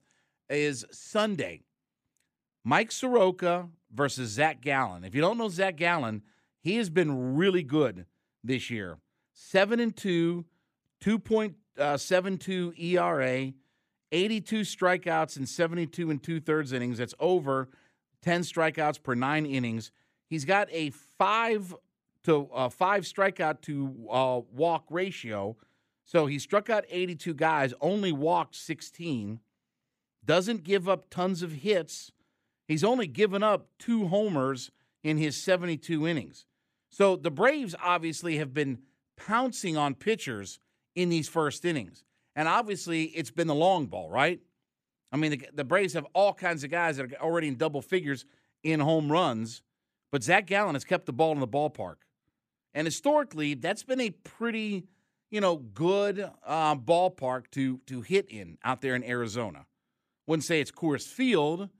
is sunday mike soroka versus zach gallen if you don't know zach gallen he has been really good this year seven and two two uh, 7-2 ERA, 82 strikeouts in 72 and two thirds innings. That's over 10 strikeouts per nine innings. He's got a five to uh, five strikeout to uh, walk ratio. So he struck out 82 guys, only walked 16. Doesn't give up tons of hits. He's only given up two homers in his 72 innings. So the Braves obviously have been pouncing on pitchers. In these first innings, and obviously it's been the long ball, right? I mean, the, the Braves have all kinds of guys that are already in double figures in home runs, but Zach Gallen has kept the ball in the ballpark, and historically that's been a pretty, you know, good uh, ballpark to to hit in out there in Arizona. Wouldn't say it's Coors Field,